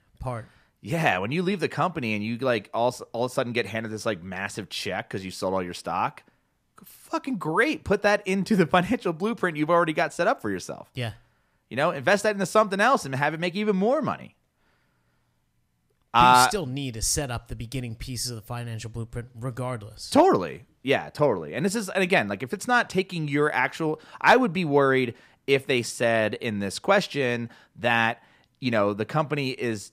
part. Yeah, when you leave the company and you like all all of a sudden get handed this like massive check because you sold all your stock, fucking great. Put that into the financial blueprint you've already got set up for yourself. Yeah, you know, invest that into something else and have it make even more money. You uh, still need to set up the beginning pieces of the financial blueprint, regardless. Totally. Yeah, totally. And this is and again, like if it's not taking your actual, I would be worried. If they said in this question that, you know, the company is